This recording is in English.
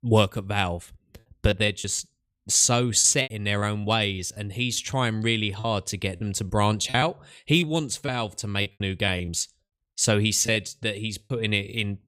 work at Valve, but they're just so set in their own ways, and he's trying really hard to get them to branch out. He wants Valve to make new games. So he said that he's putting it in